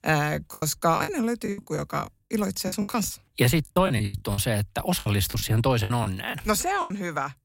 koska aina löytyy joku, joka iloitsee sun kanssa. Ja sitten toinen juttu on se, että osallistu siihen toisen onneen. No se on hyvä.